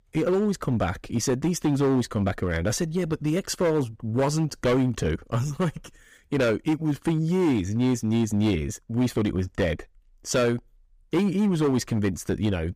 it'll always come back. He said, these things always come back around. I said, yeah, but the X-Files wasn't going to. I was like, you know, it was for years and years and years and years. We thought it was dead. So he, he was always convinced that, you know,